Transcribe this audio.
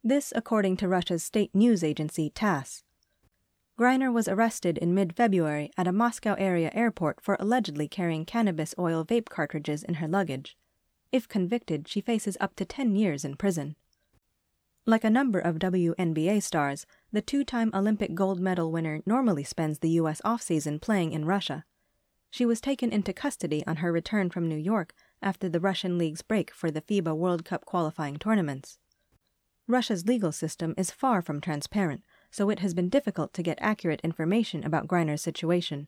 this according to russia's state news agency tass Griner was arrested in mid-february at a moscow area airport for allegedly carrying cannabis oil vape cartridges in her luggage if convicted she faces up to ten years in prison like a number of wnba stars the two-time olympic gold medal winner normally spends the us off-season playing in russia she was taken into custody on her return from New York after the Russian League's break for the FIBA World Cup qualifying tournaments. Russia's legal system is far from transparent, so it has been difficult to get accurate information about Greiner's situation.